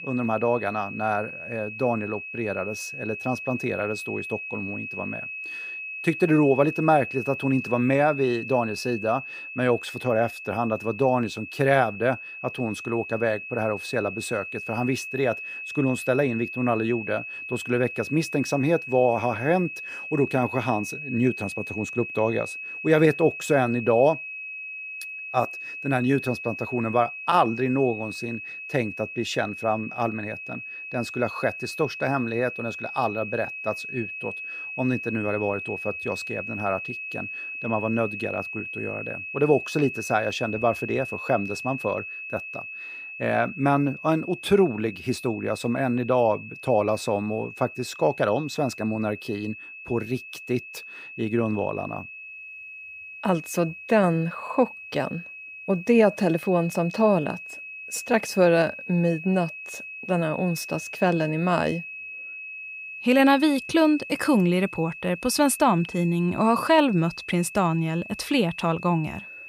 under de här dagarna när Daniel opererades eller transplanterades då i Stockholm och hon inte var med. Jag tyckte det då var lite märkligt att hon inte var med vid Daniels sida, men jag har också fått höra i efterhand att det var Daniel som krävde att hon skulle åka väg på det här officiella besöket, för han visste det att skulle hon ställa in, vilket hon aldrig gjorde, då skulle det väckas misstänksamhet, vad har hänt? Och då kanske hans njurtransplantation skulle uppdagas. Och jag vet också än idag att den här njurtransplantationen var aldrig någonsin tänkt att bli känd fram allmänheten. Den skulle ha skett i största hemlighet och den skulle aldrig ha berättats utåt, om det inte nu hade varit då för att jag skrev den här artikeln där man var nödgad att gå ut och göra det. Och det var också lite så här jag kände, varför det? För skämdes man för detta? Men en otrolig historia som än idag talas om och faktiskt skakar om svenska monarkin på riktigt i grundvalarna. Alltså den chocken och det telefonsamtalet, strax före midnatt den här onsdagskvällen i maj. Helena Wiklund är kunglig reporter på Svensk Damtidning och har själv mött prins Daniel ett flertal gånger.